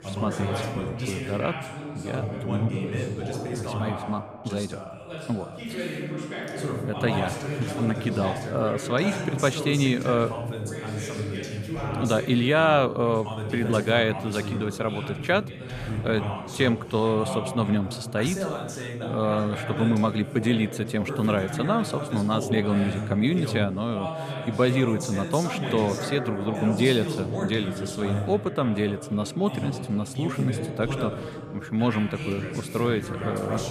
посмотреть группу Ирдорат. Я думаю, весьма и весьма зайдет. Вот. Это я <со- <со-> накидал а, своих предпочтений. Да, Илья э, предлагает закидывать работы в чат э, тем, кто, собственно, в нем состоит чтобы мы могли поделиться тем, что нравится нам. Собственно, у нас Legal Music Community, оно и базируется на том, что все друг с другом делятся, делятся своим опытом, делятся насмотренностью, наслушанностью. Так что, в общем, можем такой